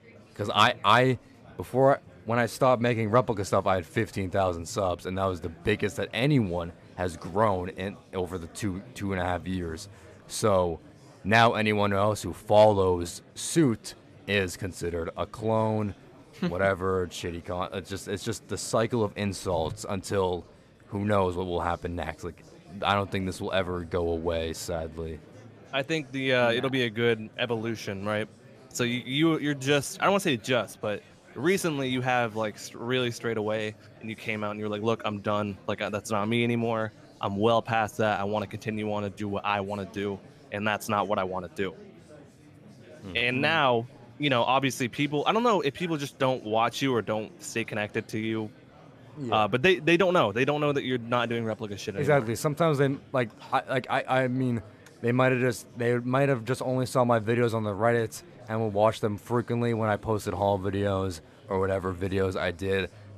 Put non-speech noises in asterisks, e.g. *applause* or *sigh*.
Cause I, I, before I, when I stopped making replica stuff I had fifteen thousand subs and that was the biggest that anyone has grown in over the two two and a half years. So now anyone else who follows suit is considered a clone, whatever, *laughs* a shitty con it's just it's just the cycle of insults until who knows what will happen next. Like I don't think this will ever go away, sadly. I think the uh, yeah. it'll be a good evolution, right? So you, you you're just I don't wanna say just, but recently you have like st- really straight away and you came out and you're like look I'm done like uh, that's not me anymore I'm well past that I want to continue on to do what I want to do and that's not what I want to do mm-hmm. and now you know obviously people I don't know if people just don't watch you or don't stay connected to you yeah. uh but they they don't know they don't know that you're not doing replica shit anymore. exactly sometimes they like I, like I I mean they might have just they might have just only saw my videos on the reddits and would watch them frequently when I posted haul videos or whatever videos I did.